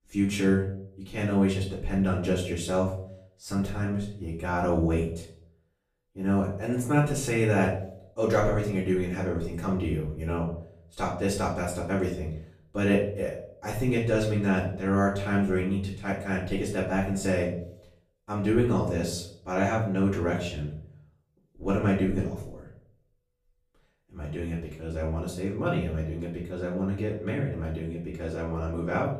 future. You can't always just depend on just yourself. Sometimes you gotta wait, you know? And it's not to say that. Oh drop everything you're doing and have everything come to you, you know. Stop this, stop that, stop everything. But it, it, I think it does mean that there are times where you need to t- kind of take a step back and say, I'm doing all this, but I have no direction. What am I doing it all for? Am I doing it because I want to save money? Am I doing it because I want to get married? Am I doing it because I want to move out?